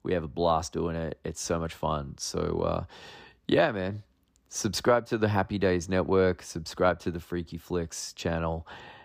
We have a blast doing it. It's so much fun. So, uh, yeah, man. Subscribe to the Happy Days Network. Subscribe to the Freaky Flicks channel.